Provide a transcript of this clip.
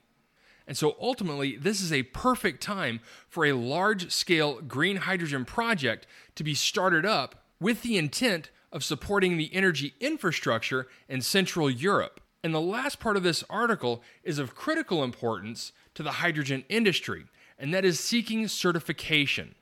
and so ultimately this is a perfect time for a large-scale green hydrogen project to be started up with the intent of supporting the energy infrastructure in central europe and the last part of this article is of critical importance to the hydrogen industry, and that is seeking certification.